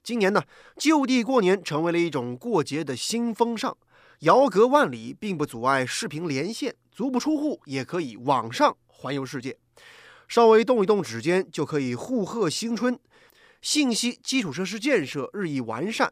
今年呢，就地过年成为了一种过节的新风尚。遥隔万里并不阻碍视频连线，足不出户也可以网上环游世界，稍微动一动指尖就可以互贺新春。信息基础设施建设日益完善。